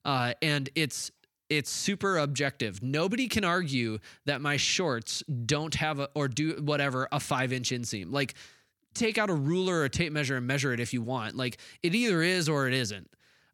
and it's it's super objective. Nobody can argue that my shorts don't have a or do whatever a five-inch inseam. Like, Take out a ruler or a tape measure and measure it if you want. Like it either is or it isn't.